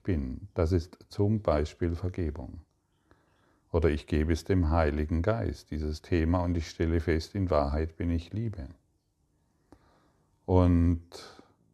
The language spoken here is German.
bin. Das ist zum Beispiel Vergebung. Oder ich gebe es dem Heiligen Geist, dieses Thema, und ich stelle fest, in Wahrheit bin ich Liebe. Und